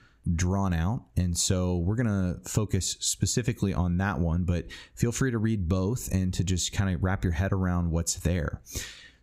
drawn out. And so we're going to focus specifically on that one, but feel free to read both and to just kind of wrap your head around what's there.